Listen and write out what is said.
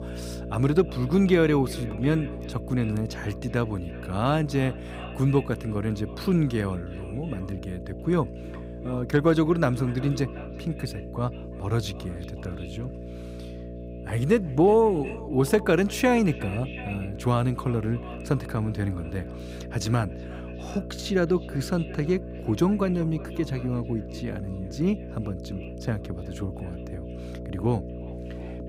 아무래도 붉은 계열의 옷을 입으면 적군의 눈에 잘 띄다 보니까 이제 군복 같은 거를 이제 푸른 계열로 만들게 됐고요. 어, 결과적으로 남성들이 이제 핑크색과 멀어지게 됐다고 그러죠. 아니, 근데 뭐, 옷 색깔은 취향이니까, 어, 좋아하는 컬러를 선택하면 되는 건데, 하지만 혹시라도 그 선택에 고정관념이 크게 작용하고 있지 않은지 한 번쯤 생각해 봐도 좋을 것 같아요. 그리고